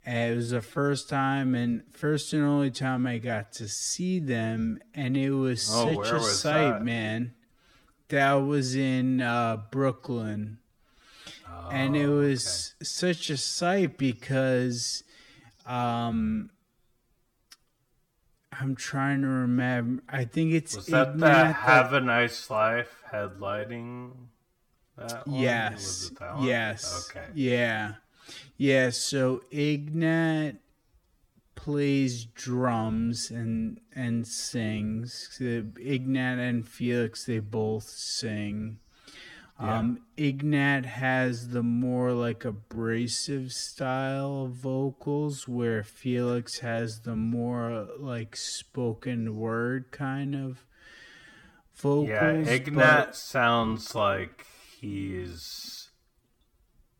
and it was the first time and first and only time I got to see them, and it was oh, such a was sight, that? man. That was in uh, Brooklyn, oh, and it was okay. such a sight because um, I'm trying to remember. I think it's was Ignat that the, that, have a nice life headlighting. That yes. One, was it that yes. One? Okay. Yeah. Yeah. So Ignat plays drums and and sings so Ignat and Felix they both sing yeah. um Ignat has the more like abrasive style of vocals where Felix has the more like spoken word kind of vocals yeah, Ignat but... sounds like he's